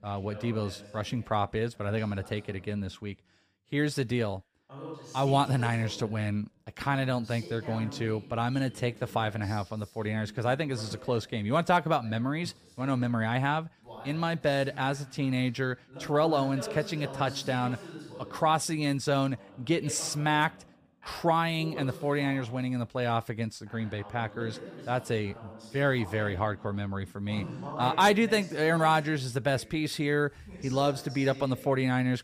uh, what Debo's rushing prop is, but I think I'm going to take it again this week. Here's the deal I want the Niners to win. I kind of don't think they're going to, but I'm going to take the five and a half on the 49ers because I think this is a close game. You want to talk about memories? You want to know a memory I have? In my bed as a teenager, Terrell Owens catching a touchdown across the end zone, getting smacked crying and the 49ers winning in the playoff against the green bay packers that's a very very hardcore memory for me uh, i do think aaron rodgers is the best piece here he loves to beat up on the 49ers